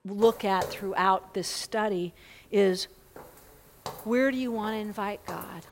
Look at throughout this study is where do you want to invite God?